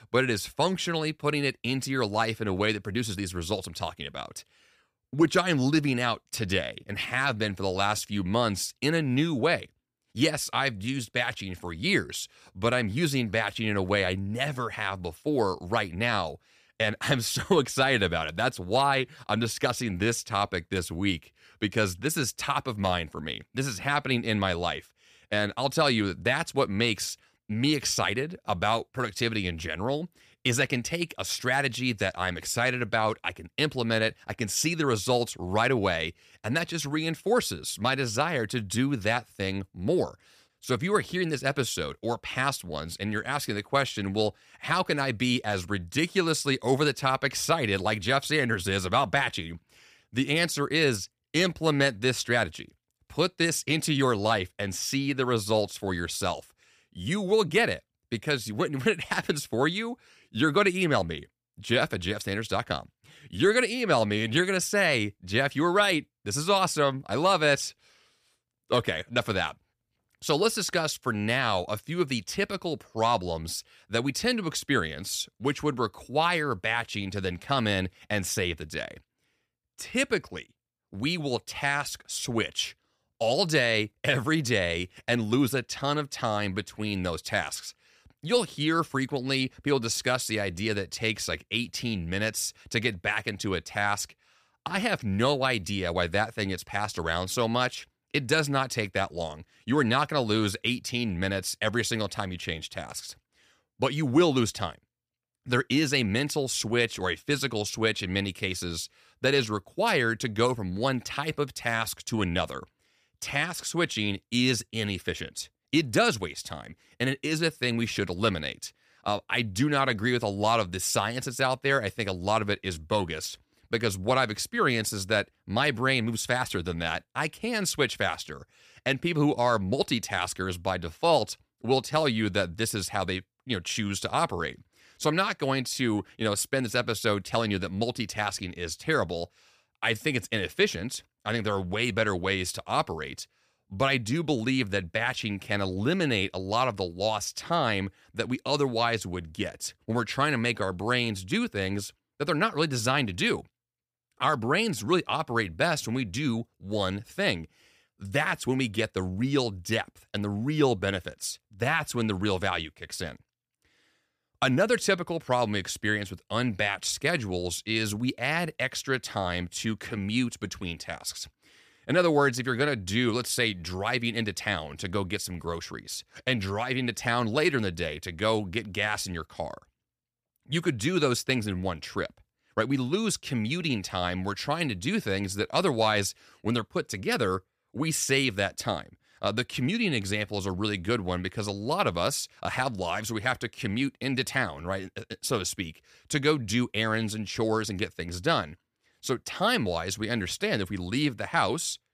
but it is functionally putting it into your life in a way that produces these results I'm talking about, which I'm living out today and have been for the last few months in a new way. Yes, I've used batching for years, but I'm using batching in a way I never have before right now. And I'm so excited about it. That's why I'm discussing this topic this week, because this is top of mind for me. This is happening in my life and i'll tell you that's what makes me excited about productivity in general is i can take a strategy that i'm excited about i can implement it i can see the results right away and that just reinforces my desire to do that thing more so if you are hearing this episode or past ones and you're asking the question well how can i be as ridiculously over-the-top excited like jeff sanders is about batching the answer is implement this strategy put this into your life and see the results for yourself you will get it because when it happens for you you're going to email me jeff at jeffstandards.com you're going to email me and you're going to say jeff you were right this is awesome i love it okay enough of that so let's discuss for now a few of the typical problems that we tend to experience which would require batching to then come in and save the day typically we will task switch all day, every day and lose a ton of time between those tasks. You'll hear frequently people discuss the idea that it takes like 18 minutes to get back into a task. I have no idea why that thing gets passed around so much. It does not take that long. You are not going to lose 18 minutes every single time you change tasks. But you will lose time. There is a mental switch or a physical switch in many cases that is required to go from one type of task to another. Task switching is inefficient. It does waste time. And it is a thing we should eliminate. Uh, I do not agree with a lot of the science that's out there. I think a lot of it is bogus because what I've experienced is that my brain moves faster than that. I can switch faster. And people who are multitaskers by default will tell you that this is how they you know choose to operate. So I'm not going to, you know, spend this episode telling you that multitasking is terrible. I think it's inefficient. I think there are way better ways to operate. But I do believe that batching can eliminate a lot of the lost time that we otherwise would get when we're trying to make our brains do things that they're not really designed to do. Our brains really operate best when we do one thing. That's when we get the real depth and the real benefits. That's when the real value kicks in. Another typical problem we experience with unbatched schedules is we add extra time to commute between tasks. In other words, if you're going to do, let's say, driving into town to go get some groceries and driving to town later in the day to go get gas in your car, you could do those things in one trip, right? We lose commuting time. We're trying to do things that otherwise, when they're put together, we save that time. Uh, the commuting example is a really good one because a lot of us uh, have lives where we have to commute into town right uh, so to speak to go do errands and chores and get things done so time-wise we understand if we leave the house